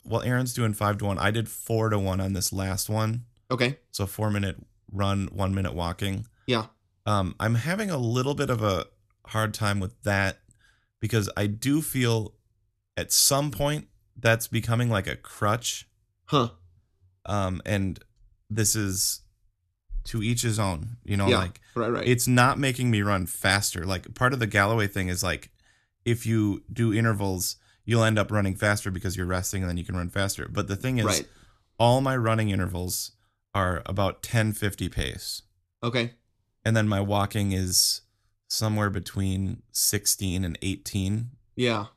Well Aaron's doing 5 to 1. I did 4 to 1 on this last one. Okay. So 4 minute run, 1 minute walking. Yeah. Um I'm having a little bit of a hard time with that because I do feel at some point that's becoming like a crutch. Huh. Um and this is to each his own. You know yeah. like right, right. it's not making me run faster. Like part of the Galloway thing is like if you do intervals, you'll end up running faster because you're resting and then you can run faster. But the thing is, right. all my running intervals are about 1050 pace. Okay. And then my walking is somewhere between 16 and 18. Yeah.